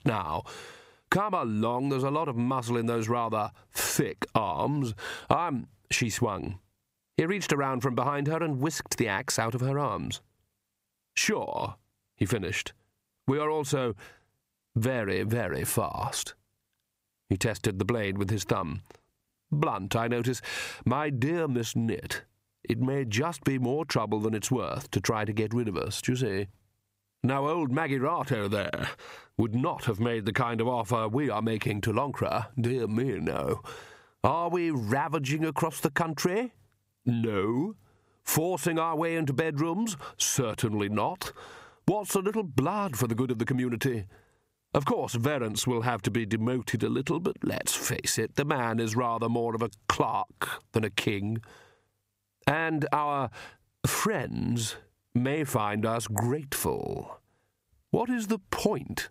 now. Come along, there's a lot of muscle in those rather thick arms. I'm um, she swung. He reached around from behind her and whisked the axe out of her arms. Sure, he finished. We are also very, very fast. He tested the blade with his thumb. Blunt, I notice. My dear Miss Knit, it may just be more trouble than it's worth to try to get rid of us, do you see? Now old Maggie Rato there. Would not have made the kind of offer we are making to Lancre. Dear me, no. Are we ravaging across the country? No. Forcing our way into bedrooms? Certainly not. What's a little blood for the good of the community? Of course, Verence will have to be demoted a little, but let's face it, the man is rather more of a clerk than a king. And our friends may find us grateful. What is the point?